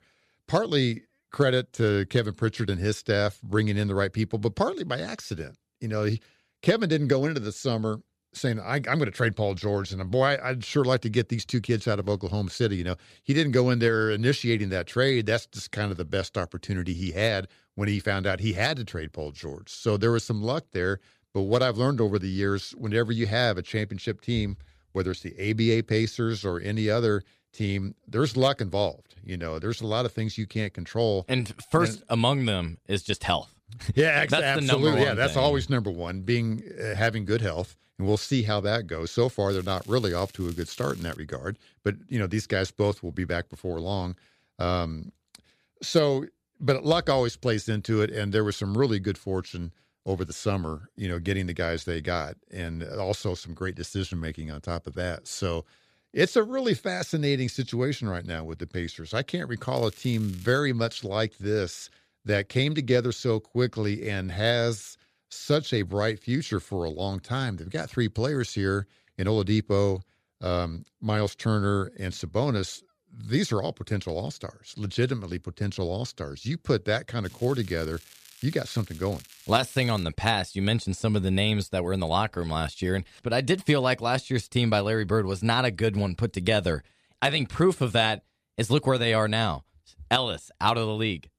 partly credit to Kevin Pritchard and his staff bringing in the right people, but partly by accident. You know, he, Kevin didn't go into the summer saying, I, I'm going to trade Paul George and boy, I'd sure like to get these two kids out of Oklahoma City. You know, he didn't go in there initiating that trade. That's just kind of the best opportunity he had when he found out he had to trade Paul George. So there was some luck there. But what I've learned over the years, whenever you have a championship team, whether it's the ABA Pacers or any other team there's luck involved you know there's a lot of things you can't control and first and, among them is just health yeah like absolutely yeah that's thing. always number one being uh, having good health and we'll see how that goes so far they're not really off to a good start in that regard but you know these guys both will be back before long um so but luck always plays into it and there was some really good fortune over the summer you know getting the guys they got and also some great decision making on top of that so it's a really fascinating situation right now with the pacers i can't recall a team very much like this that came together so quickly and has such a bright future for a long time they've got three players here in ola depot um, miles turner and sabonis these are all potential all-stars legitimately potential all-stars you put that kind of core together you got something going Last thing on the past, you mentioned some of the names that were in the locker room last year, and but I did feel like last year's team by Larry Bird was not a good one put together. I think proof of that is look where they are now: Ellis out of the league,